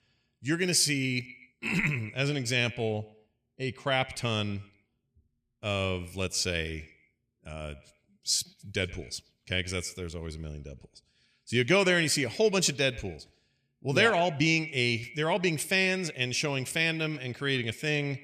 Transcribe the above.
you're going to see, as an example, a crap ton of let's say, uh deadpools okay because that's there's always a million deadpools so you go there and you see a whole bunch of deadpools well yeah. they're all being a they're all being fans and showing fandom and creating a thing